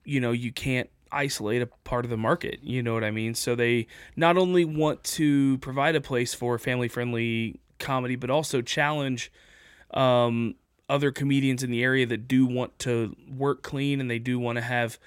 you know, you can't isolate a part of the market. You know what I mean? So they not only want to provide a place for family friendly comedy, but also challenge. Um, other comedians in the area that do want to work clean and they do want to have